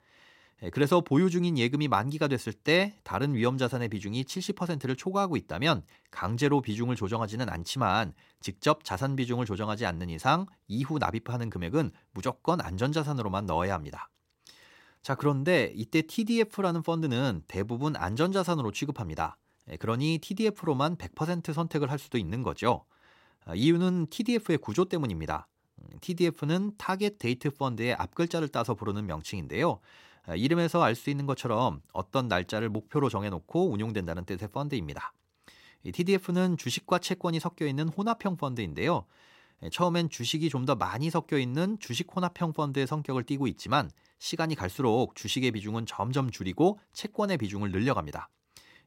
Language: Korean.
그래서 보유 중인 예금이 만기가 됐을 때 다른 위험 자산의 비중이 70%를 초과하고 있다면 강제로 비중을 조정하지는 않지만 직접 자산 비중을 조정하지 않는 이상 이후 납입하는 금액은 무조건 안전 자산으로만 넣어야 합니다. 자, 그런데 이때 TDF라는 펀드는 대부분 안전 자산으로 취급합니다. 그러니 TDF로만 100% 선택을 할 수도 있는 거죠. 이유는 TDF의 구조 때문입니다. TDF는 타겟 데이트 펀드의 앞글자를 따서 부르는 명칭인데요. 이름에서 알수 있는 것처럼 어떤 날짜를 목표로 정해놓고 운용된다는 뜻의 펀드입니다. TDF는 주식과 채권이 섞여있는 혼합형 펀드인데요. 처음엔 주식이 좀더 많이 섞여있는 주식 혼합형 펀드의 성격을 띠고 있지만 시간이 갈수록 주식의 비중은 점점 줄이고 채권의 비중을 늘려갑니다.